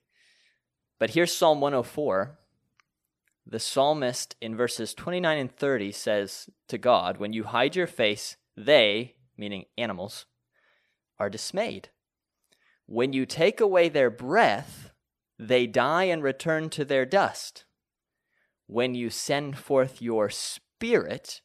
But here's Psalm 104 the psalmist in verses 29 and 30 says to God, When you hide your face. They, meaning animals, are dismayed. When you take away their breath, they die and return to their dust. When you send forth your spirit,